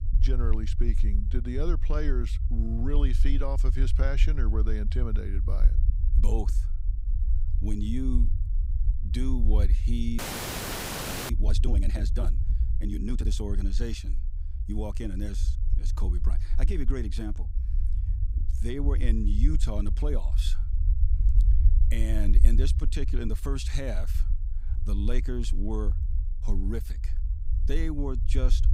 generally speaking? Did the other players really feed off of his passion or were they intimidated by it? Both. When you do what he was doing and has done, and you're new to this organization, you walk in and there's, there's Kobe Bryant. I gave you a great example. They were in Utah in the playoffs. And in this particular, in the first half, the Lakers were horrific. They were just